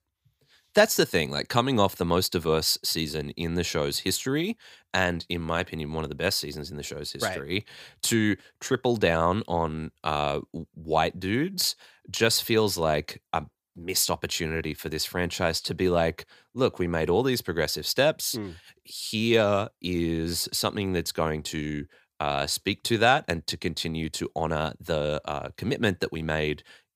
that's the thing, like coming off the most diverse season in the show's history, and in my opinion, one of the best seasons in the show's history, right. to triple down on uh, white dudes just feels like a missed opportunity for this franchise to be like, look, we made all these progressive steps. Mm. Here is something that's going to uh, speak to that and to continue to honor the uh, commitment that we made